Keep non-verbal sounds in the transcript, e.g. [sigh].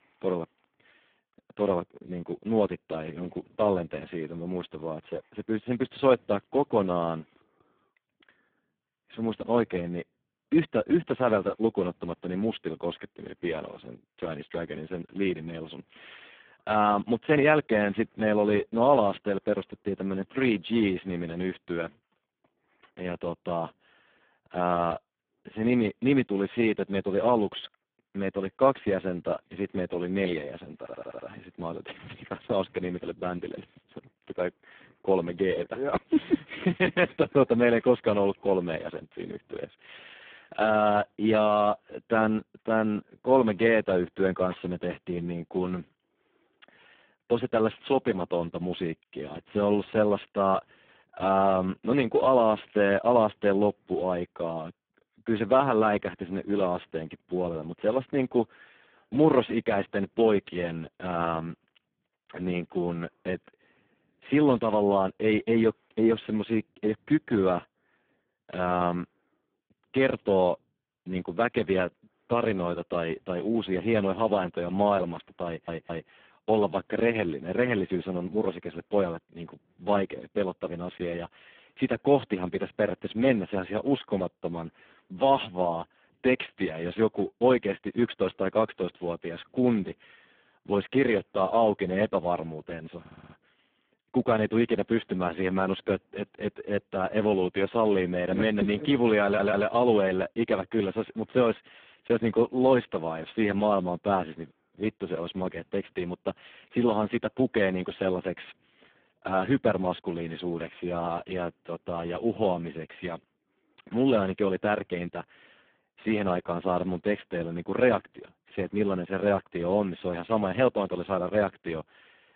todella, todella niin nuotittaa jonkun tallenteen siitä, mä muistan vaan, että se, se pystyi, sen pystyi soittaa kokonaan jos mä muistan oikein, niin yhtä, yhtä säveltä lukunottamatta niin Mustil kosketti pianolla sen Chinese Dragonin, sen Melson. Mutta sen jälkeen sitten meillä oli, no ala perustettiin tämmönen 3Gs-niminen yhtyö. Ja tota, ää, se nimi, nimi tuli siitä, että meitä oli aluksi meitä oli kaksi jäsentä ja sitten meitä oli neljä jäsentä. Ja sitten mä ajattelin, että ikään kuin hauska bändille, niin sitten se on kai kolme g [laughs] tuota, meillä ei koskaan ollut kolme jäsentä siinä yhtyessä. ja tämän, kolme gtä yhtyjen kanssa me tehtiin niin kun, tosi tällaista sopimatonta musiikkia. Et se on ollut sellaista... No niin alasteen kuin ala-asteen loppuaikaa, kyllä se vähän läikähti sinne yläasteenkin puolelle, mutta sellaista niin murrosikäisten poikien, ää, niin kuin, että silloin tavallaan ei, ei ole, ei ole, ei ole kykyä kertoa niin väkeviä tarinoita tai, tai uusia hienoja havaintoja maailmasta tai olla vaikka rehellinen. rehellisyys on murrosikäiselle pojalle niin vaikea ja pelottavin asia, ja sitä kohtihan pitäisi periaatteessa mennä. Sehän on ihan uskomattoman vahvaa tekstiä, jos joku oikeasti 11- tai 12-vuotias kundi voisi kirjoittaa auki ne epävarmuutensa. Kukaan ei tule ikinä pystymään siihen. Mä en usko, että et, et, et, et evoluutio sallii meidän mennä niin kivuliaille alueille. Ikävä kyllä, se olisi, mutta se olisi, se olisi niin kuin loistavaa, jos siihen maailmaan pääsisi, niin vittu se olisi makea teksti, mutta silloinhan sitä pukee niinku sellaiseksi ää, hypermaskuliinisuudeksi ja, ja, tota, ja uhoamiseksi. Ja mulle ainakin oli tärkeintä siihen aikaan saada mun teksteillä niinku reaktio. Se, että millainen se reaktio on, niin se on ihan sama. Ja helpointa oli saada reaktio